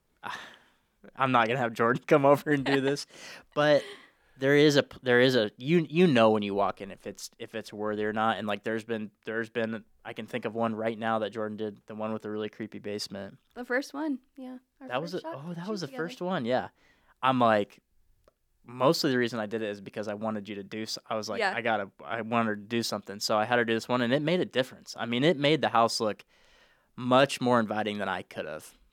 I'm not going to have Jordan come over and do this. but there is a, there is a, you you know, when you walk in, if it's if it's worthy or not. And like there's been, there's been, I can think of one right now that Jordan did, the one with the really creepy basement. The first one. Yeah. That was, a, oh, that was the together. first one. Yeah. I'm like, mostly the reason I did it is because I wanted you to do, I was like, yeah. I got to, I wanted to do something. So I had her do this one and it made a difference. I mean, it made the house look much more inviting than I could have